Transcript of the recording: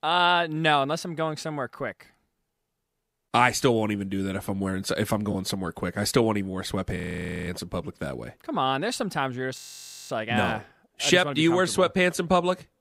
Uh no, unless I'm going somewhere quick. I still won't even do that if I'm wearing if I'm going somewhere quick. I still won't even wear sweatpants in public that way. Come on, there's some sometimes you're just like ah. No. I Shep, do you wear sweatpants in public?